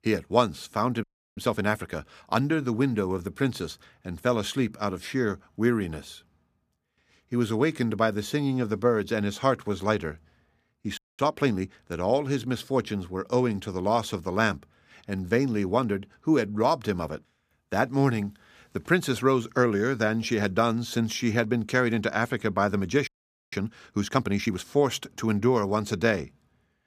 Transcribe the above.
he at once found himself in africa under the window of the princess and fell asleep out of sheer weariness he was awakened by the singing of the birds and his heart was lighter he saw plainly that all his misfortunes were owing to the loss of the lamp and vainly wondered who had robbed him of it that morning the princess rose earlier than she had done since she had been carried into Africa by the magician, whose company she was forced to endure once a day.